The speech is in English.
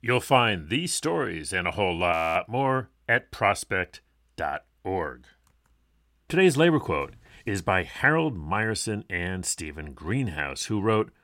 You'll find these stories and a whole lot more at prospect.org. Today's labor quote is by Harold Meyerson and Stephen Greenhouse, who wrote.